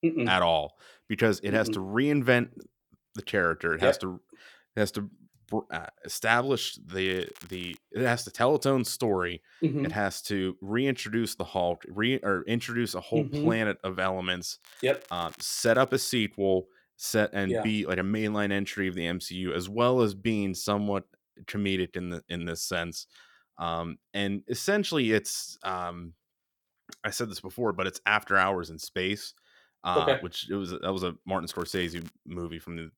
at all because it Mm-mm. has to reinvent the character. It yeah. has to it has to uh, establish the the. It has to tell its own story. Mm-hmm. It has to reintroduce the Hulk re, or introduce a whole mm-hmm. planet of elements. Yep. Um, set up a sequel set and yeah. be like a mainline entry of the MCU, as well as being somewhat comedic in the in this sense. Um, and essentially, it's. Um, i said this before but it's after hours in space uh, okay. which it was that was a martin scorsese movie from the